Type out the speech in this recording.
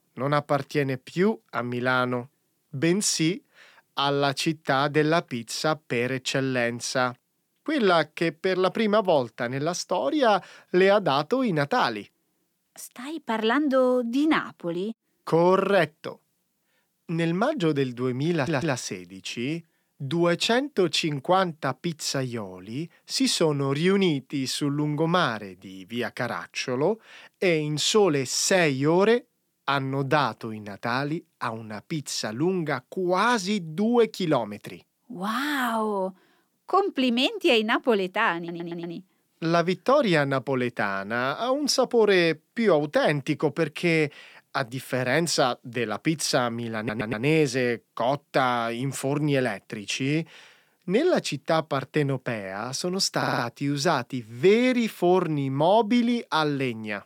non appartiene più a Milano, bensì alla città della pizza per eccellenza. Quella che per la prima volta nella storia le ha dato i Natali. Stai parlando di Napoli? Corretto. Nel maggio del 2016, 250 pizzaioli si sono riuniti sul lungomare di Via Caracciolo e in sole sei ore hanno dato i Natali a una pizza lunga quasi due chilometri. Wow! Complimenti ai napoletani! La vittoria napoletana ha un sapore più autentico perché... A differenza della pizza milanese cotta in forni elettrici, nella città partenopea sono stati usati veri forni mobili a legna.